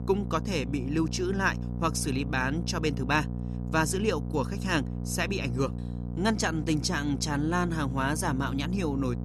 cũng có thể bị lưu trữ lại hoặc xử lý bán cho bên thứ ba và dữ liệu của khách hàng sẽ bị ảnh hưởng ngăn chặn tình trạng tràn lan hàng hóa giả mạo nhãn hiệu nổi